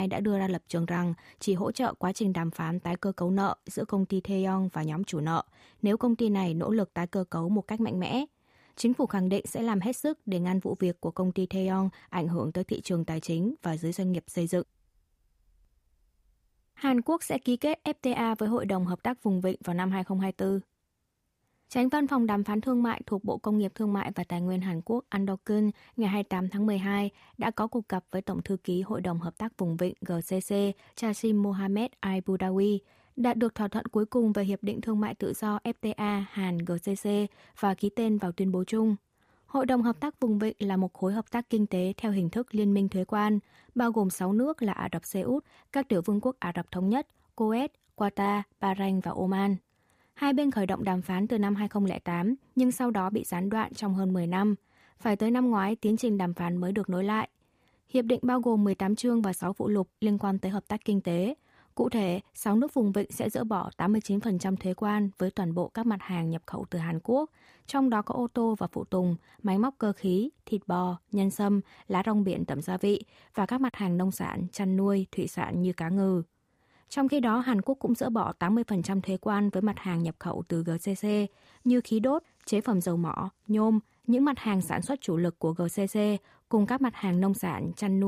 đã đưa ra lập trường rằng chỉ hỗ trợ quá trình đàm phán tái cơ cấu nợ giữa công ty Taeyong và nhóm chủ nợ nếu công ty này nỗ lực tái cơ cấu một cách mạnh mẽ. Chính phủ khẳng định sẽ làm hết sức để ngăn vụ việc của công ty Taeyong ảnh hưởng tới thị trường tài chính và giới doanh nghiệp xây dựng. Hàn Quốc sẽ ký kết FTA với Hội đồng Hợp tác Vùng Vịnh vào năm 2024. Tránh văn phòng đàm phán thương mại thuộc Bộ Công nghiệp Thương mại và Tài nguyên Hàn Quốc Andokun ngày 28 tháng 12 đã có cuộc gặp với Tổng thư ký Hội đồng Hợp tác Vùng Vịnh GCC Mohammed Mohamed Aibudawi, đã được thỏa thuận cuối cùng về Hiệp định Thương mại Tự do FTA Hàn GCC và ký tên vào tuyên bố chung. Hội đồng Hợp tác Vùng Vịnh là một khối hợp tác kinh tế theo hình thức liên minh thuế quan, bao gồm 6 nước là Ả Rập Xê Út, các tiểu vương quốc Ả Rập Thống Nhất, Kuwait, Qatar, Bahrain và Oman. Hai bên khởi động đàm phán từ năm 2008, nhưng sau đó bị gián đoạn trong hơn 10 năm. Phải tới năm ngoái, tiến trình đàm phán mới được nối lại. Hiệp định bao gồm 18 chương và 6 phụ lục liên quan tới hợp tác kinh tế. Cụ thể, 6 nước vùng vịnh sẽ dỡ bỏ 89% thuế quan với toàn bộ các mặt hàng nhập khẩu từ Hàn Quốc, trong đó có ô tô và phụ tùng, máy móc cơ khí, thịt bò, nhân sâm, lá rong biển tẩm gia vị và các mặt hàng nông sản, chăn nuôi, thủy sản như cá ngừ. Trong khi đó, Hàn Quốc cũng dỡ bỏ 80% thuế quan với mặt hàng nhập khẩu từ GCC như khí đốt, chế phẩm dầu mỏ, nhôm, những mặt hàng sản xuất chủ lực của GCC cùng các mặt hàng nông sản, chăn